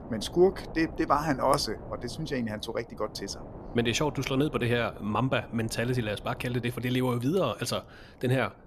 Men Skurk, det, det, var han også, og det synes jeg egentlig, han tog rigtig godt til sig. Men det er sjovt, du slår ned på det her mamba mentality lad os bare kalde det, det for det lever jo videre, altså den her